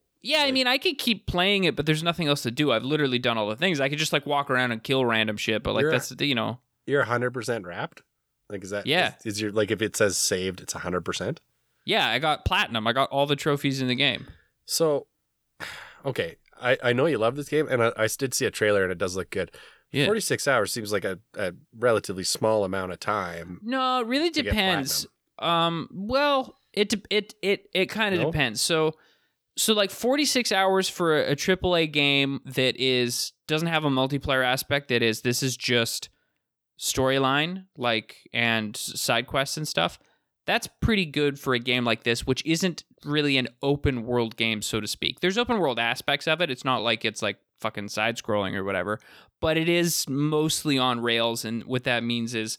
yeah like, i mean i could keep playing it but there's nothing else to do i've literally done all the things i could just like walk around and kill random shit but like you're that's a, you know you're 100% wrapped like is that yeah is, is your like if it says saved it's a 100% yeah i got platinum i got all the trophies in the game so okay i, I know you love this game and I, I did see a trailer and it does look good yeah. Forty-six hours seems like a, a relatively small amount of time. No, it really depends. Um, well, it de- it it, it kind of no? depends. So, so like forty-six hours for a, a AAA game that is doesn't have a multiplayer aspect. That is, this is just storyline, like and side quests and stuff. That's pretty good for a game like this, which isn't really an open world game, so to speak. There's open world aspects of it. It's not like it's like fucking side scrolling or whatever but it is mostly on rails and what that means is